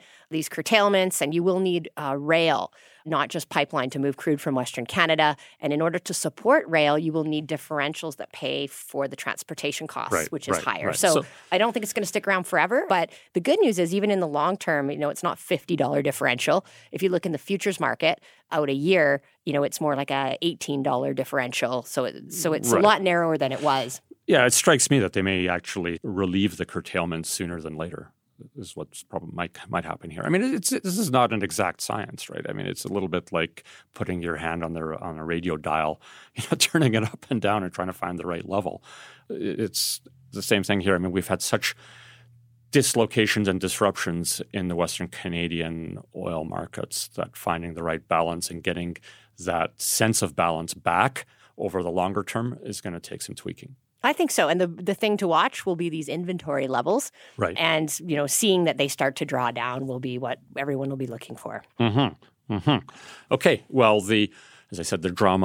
these curtailments, and you will need uh, rail not just pipeline to move crude from western canada and in order to support rail you will need differentials that pay for the transportation costs right, which is right, higher right. So, so i don't think it's going to stick around forever but the good news is even in the long term you know it's not $50 differential if you look in the futures market out a year you know it's more like a $18 differential so it, so it's right. a lot narrower than it was yeah it strikes me that they may actually relieve the curtailment sooner than later is what's probably might might happen here. I mean, it's it, this is not an exact science, right? I mean, it's a little bit like putting your hand on the on a radio dial, you know, turning it up and down and trying to find the right level. It's the same thing here. I mean, we've had such dislocations and disruptions in the Western Canadian oil markets that finding the right balance and getting that sense of balance back over the longer term is going to take some tweaking. I think so and the, the thing to watch will be these inventory levels right. and you know seeing that they start to draw down will be what everyone will be looking for. Mhm. Mhm. Okay, well the as I said the